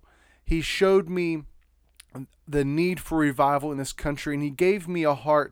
He showed me the need for revival in this country and he gave me a heart